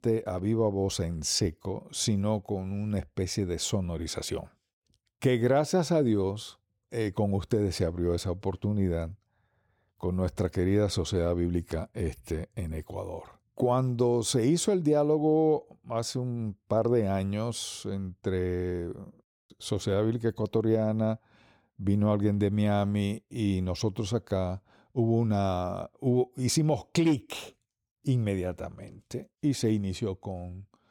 a viva voz en seco, sino con una especie de sonorización. Que gracias a Dios, eh, con ustedes se abrió esa oportunidad. Con nuestra querida Sociedad Bíblica Este en Ecuador. Cuando se hizo el diálogo hace un par de años entre Sociedad Bíblica Ecuatoriana, vino alguien de Miami y nosotros acá hubo una hubo, hicimos clic inmediatamente y se inició con